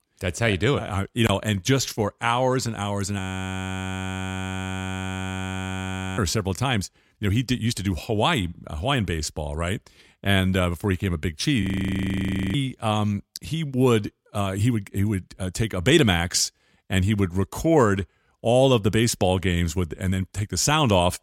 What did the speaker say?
That's how you do it, and, you know. And just for hours and hours and dinner several times, you know, he d- used to do Hawaii Hawaiian baseball, right? And uh, before he came a big cheese, would, uh, he would he would he uh, would take a Betamax, and he would record all of the baseball games with, and then take the sound off,